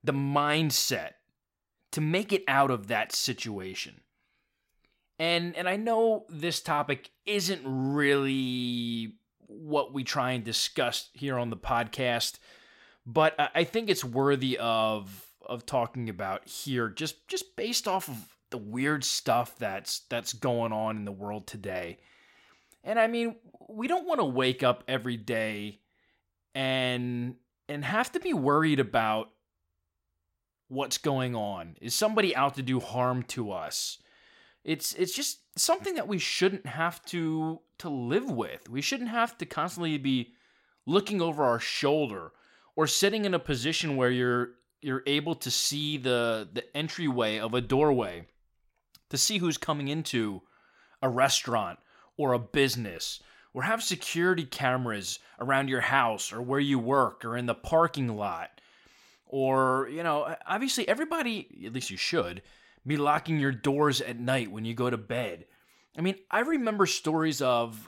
the mindset to make it out of that situation? And and I know this topic isn't really what we try and discuss here on the podcast, but I think it's worthy of of talking about here. Just just based off of the weird stuff that's that's going on in the world today, and I mean we don't want to wake up every day and and have to be worried about what's going on. Is somebody out to do harm to us? it's It's just something that we shouldn't have to to live with. We shouldn't have to constantly be looking over our shoulder or sitting in a position where you're you're able to see the the entryway of a doorway to see who's coming into a restaurant or a business or have security cameras around your house or where you work or in the parking lot. or you know, obviously everybody, at least you should. Be locking your doors at night when you go to bed. I mean, I remember stories of,